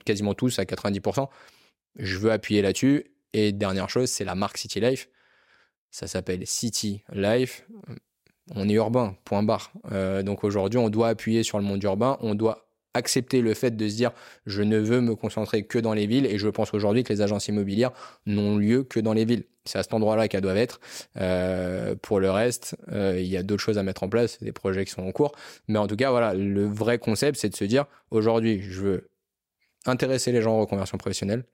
quasiment tous à 90 Je veux appuyer là-dessus. Et dernière chose, c'est la marque City Life. Ça s'appelle City Life. On est urbain, point barre. Euh, donc aujourd'hui, on doit appuyer sur le monde urbain. On doit accepter le fait de se dire je ne veux me concentrer que dans les villes. Et je pense aujourd'hui que les agences immobilières n'ont lieu que dans les villes. C'est à cet endroit-là qu'elles doivent être. Euh, pour le reste, il euh, y a d'autres choses à mettre en place, des projets qui sont en cours. Mais en tout cas, voilà, le vrai concept, c'est de se dire, aujourd'hui, je veux intéresser les gens en reconversion professionnelle,